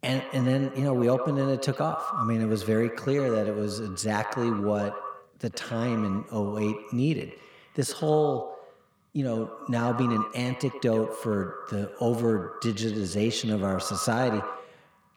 and and then you know we opened and it took off. I mean, it was very clear that it was exactly what the time in 08 needed. This whole, you know, now being an antidote for the over digitization of our society,